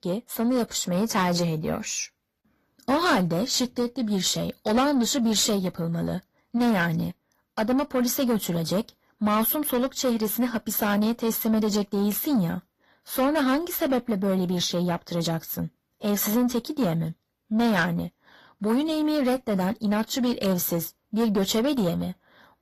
ki sana yapışmayı tercih ediyor. O halde şiddetli bir şey, olan dışı bir şey yapılmalı. Ne yani? Adama polise götürecek, masum soluk çehresini hapishaneye teslim edecek değilsin ya. Sonra hangi sebeple böyle bir şey yaptıracaksın? Evsizin teki diye mi? Ne yani? Boyun eğmeyi reddeden inatçı bir evsiz, bir göçebe diye mi?